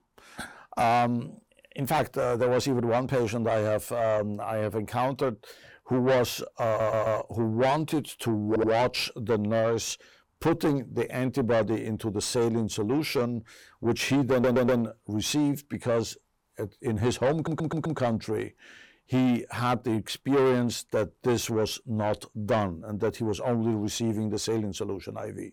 Um, in fact, uh, there was even one patient I have, um, I have encountered who, was, uh, who wanted to watch the nurse putting the antibody into the saline solution, which he then received because it, in his home country he had the experience that this was not done and that he was only receiving the saline solution IV.